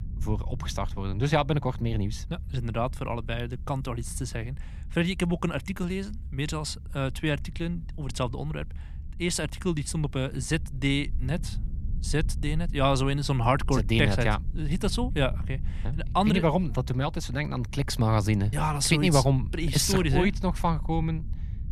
voor opgestart worden. Dus ja, binnenkort meer nieuws. Ja, dus inderdaad, voor allebei. De kant al iets te zeggen. Freddy, ik heb ook een artikel gelezen, meer dan, uh, twee artikelen over hetzelfde onderwerp. Het eerste artikel die stond op uh, ZDnet zit D-Net? Ja, zo in zo'n hardcore kliksite. zit D-Net, ja. Heet dat zo? Ja, oké. Okay. Ja, andere... Ik weet niet waarom, dat de mij is, We denken aan kliks-magazinen. Ja, dat is Ik zo Ik weet niet waarom. Is er he? ooit nog van gekomen?